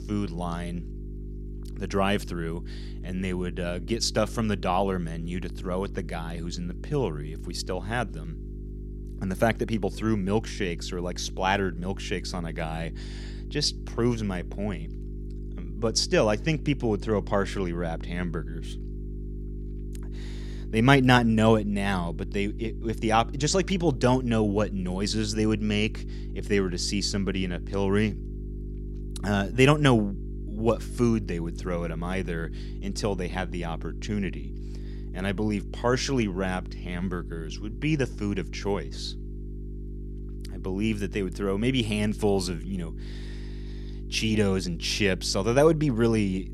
food line, the drive through, and they would uh, get stuff from the dollar menu to throw at the guy who's in the pillory if we still had them. And the fact that people threw milkshakes or like splattered milkshakes on a guy just proves my point but still i think people would throw partially wrapped hamburgers they might not know it now but they if the op- just like people don't know what noises they would make if they were to see somebody in a pillory uh they don't know what food they would throw at them either until they had the opportunity and i believe partially wrapped hamburgers would be the food of choice i believe that they would throw maybe handfuls of you know Cheetos and chips, although that would be really